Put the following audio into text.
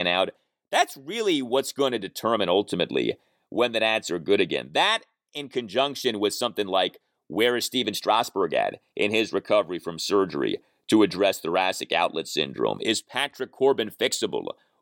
out that's really what's going to determine ultimately when the nats are good again that in conjunction with something like where is steven strasburg at in his recovery from surgery to address thoracic outlet syndrome is patrick corbin fixable